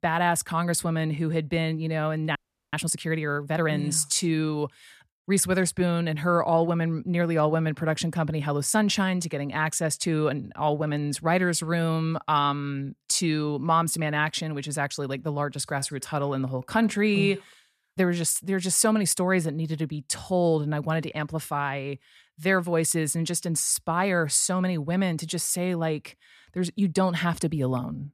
badass congresswomen who had been, you know, in national security or veterans oh, yeah. to. Reese Witherspoon and her all women, nearly all women production company, Hello Sunshine, to getting access to an all women's writers room, um, to Moms Demand Action, which is actually like the largest grassroots huddle in the whole country. Mm. There were just there were just so many stories that needed to be told, and I wanted to amplify their voices and just inspire so many women to just say, like, "There's you don't have to be alone."